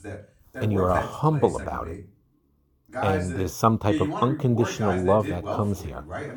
and you are humble about it and there's some type of unconditional love that comes here